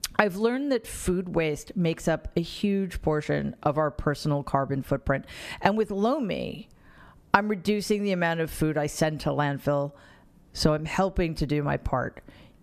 I've learned that food waste makes up a huge portion of our personal carbon footprint. And with LOMI, I'm reducing the amount of food I send to landfill. So I'm helping to do my part.